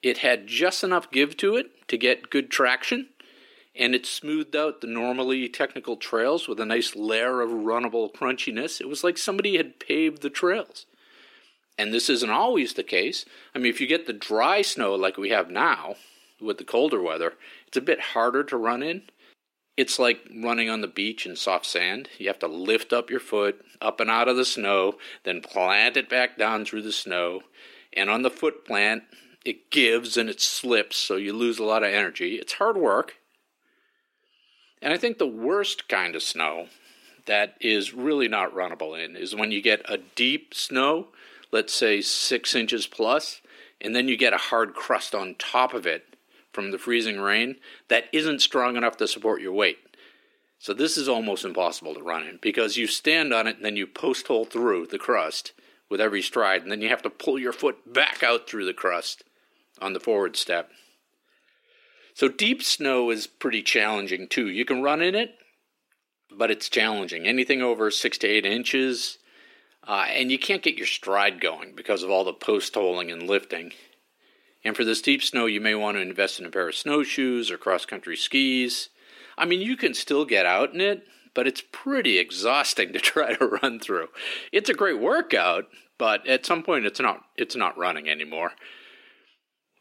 It had just enough give to it to get good traction. And it smoothed out the normally technical trails with a nice layer of runnable crunchiness. It was like somebody had paved the trails. And this isn't always the case. I mean, if you get the dry snow like we have now with the colder weather, it's a bit harder to run in. It's like running on the beach in soft sand. You have to lift up your foot up and out of the snow, then plant it back down through the snow. And on the foot plant, it gives and it slips, so you lose a lot of energy. It's hard work. And I think the worst kind of snow that is really not runnable in is when you get a deep snow, let's say six inches plus, and then you get a hard crust on top of it from the freezing rain that isn't strong enough to support your weight. So this is almost impossible to run in because you stand on it and then you post hole through the crust with every stride, and then you have to pull your foot back out through the crust on the forward step. So deep snow is pretty challenging too. You can run in it, but it's challenging. Anything over 6 to 8 inches, uh, and you can't get your stride going because of all the post-holing and lifting. And for this deep snow, you may want to invest in a pair of snowshoes or cross-country skis. I mean, you can still get out in it, but it's pretty exhausting to try to run through. It's a great workout, but at some point it's not it's not running anymore.